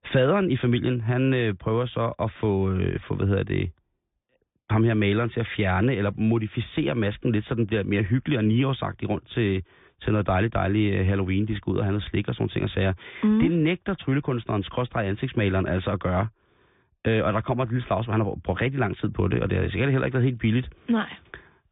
Faderen i familien han, øh, prøver så at få, øh, få hvad hedder det ham her maleren til at fjerne eller modificere masken lidt, så den bliver mere hyggelig og nioårsagtig rundt til, til noget dejligt, dejligt halloween. De skal ud og have noget slik og sådan ting og sager. Mm. Det nægter tryllekunstnerens skråstreg ansigtsmaleren altså at gøre. Øh, og der kommer et lille slags, hvor han har brugt rigtig lang tid på det, og det har sikkert heller ikke været helt billigt. Nej,